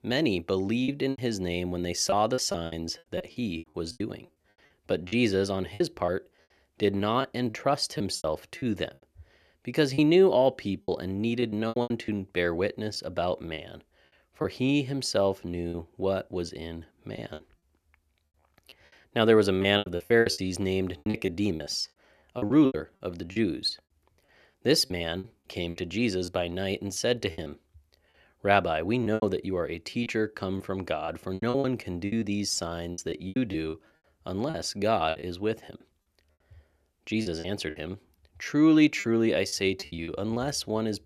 many believed in his name when they saw the signs that he was doing. But Jesus, on his part, did not entrust himself to them, because he knew all people and needed no one to bear witness about man, for he himself knew what was in man. Now there was a man of the Pharisees named Nicodemus, a ruler of the Jews. This man came to Jesus by night and said to him, Rabbi, we know that you are a teacher come from God, for no one can do these signs that you do unless God is with him. Jesus answered him, Truly, truly, I say to you, unless one is